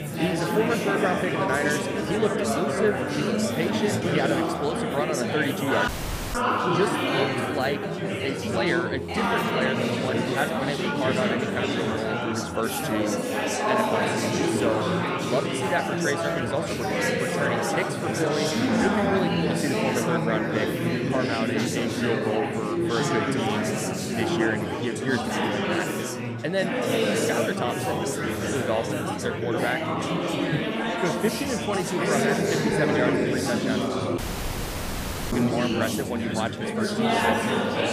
He's a former third round pick of the Niners. He looked elusive. He looked patient. He had an explosive run on a 32 yard Just looked like a player, a different player than the one who hasn't been able to carve out any kind of real role through his first two. NFL season. So, love to see that for Trey Sermon. He's also re- returning kicks for Philly. And it would be really cool to see the former third round pick carve out a, a real role for, for a good team this year. And he appears to be doing that. And then, Skylar Thompson for the Dolphins, their quarterback, goes 15 of 22 for 157 yards and three touchdowns. even more impressive when you watch his first two drives.